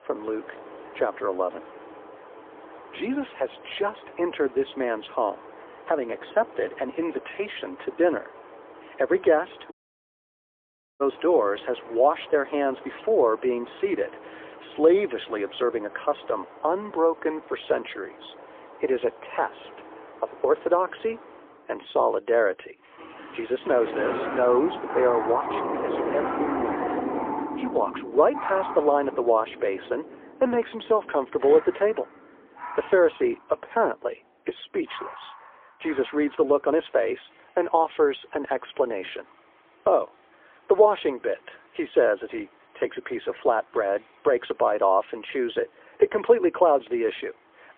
From Luke chapter 11. Jesus has just entered this man's home, having accepted an invitation to dinner. Every guest who those doors has washed their hands before being seated, slavishly observing a custom unbroken for centuries. It is a test of orthodoxy and solidarity. Jesus knows this, knows that they are watching his every move. He walks right past the line at the wash basin and makes himself comfortable at the table. The Pharisee apparently is speechless. Jesus reads the look on his face and offers an explanation. Oh, the washing bit, he says as he takes a piece of flatbread, breaks a bite off, and chews it. It completely clouds the issue.